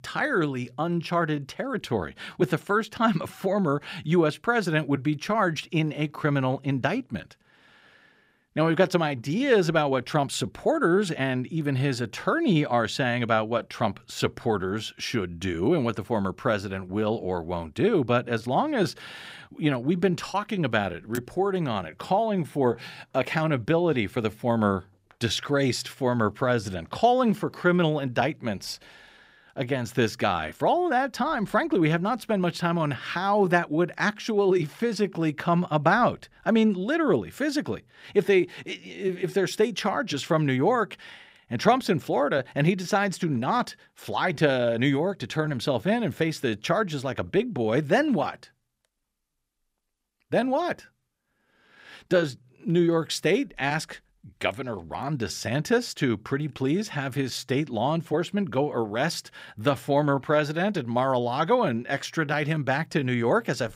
uncharted territory with the first time a former US president would be charged in a criminal indictment now we've got some ideas about what Trump supporters and even his attorney are saying about what Trump supporters should do and what the former president will or won't do but as long as you know we've been talking about it reporting on it calling for accountability for the former disgraced former president calling for criminal indictments Against this guy for all of that time. Frankly, we have not spent much time on how that would actually physically come about. I mean, literally, physically. If they, if their state charges from New York, and Trump's in Florida and he decides to not fly to New York to turn himself in and face the charges like a big boy, then what? Then what? Does New York State ask? governor ron desantis to pretty please have his state law enforcement go arrest the former president at mar-a-lago and extradite him back to new york as a